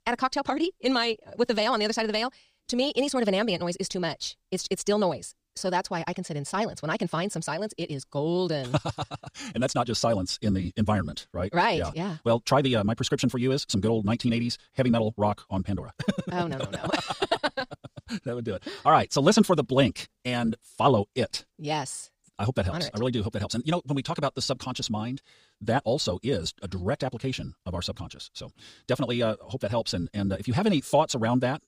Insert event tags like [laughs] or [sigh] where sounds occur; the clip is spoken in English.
at a cocktail party in my with the veil on the other side of the veil, to me any sort of an ambient noise is too much. It's it's still noise. So that's why I can sit in silence. When I can find some silence, it is golden. [laughs] and that's not just silence in the environment, right? Right. Yeah. yeah. Well, try the uh, my prescription for you is some good old 1980s heavy metal rock on Pandora. [laughs] oh no, no, no. [laughs] That would do it. All right. So listen for the blink and follow it. Yes. I hope that helps. Honor it. I really do hope that helps. And you know, when we talk about the subconscious mind, that also is a direct application of our subconscious. So definitely, uh, hope that helps. And and uh, if you have any thoughts around that,